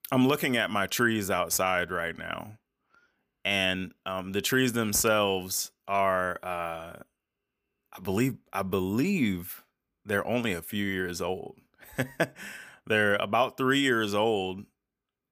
i'm looking at my trees outside right now and um, the trees themselves are uh, i believe i believe they're only a few years old they're about three years old